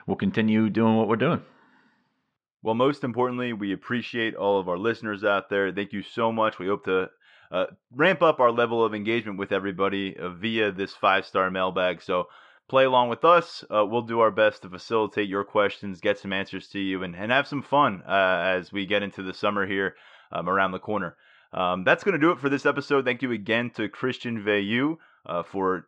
we'll continue doing what we're doing well, most importantly, we appreciate all of our listeners out there. Thank you so much. We hope to uh, ramp up our level of engagement with everybody uh, via this five star mailbag. So play along with us. Uh, we'll do our best to facilitate your questions, get some answers to you and, and have some fun uh, as we get into the summer here um, around the corner. Um, that's going to do it for this episode. Thank you again to Christian Veiu. Uh, for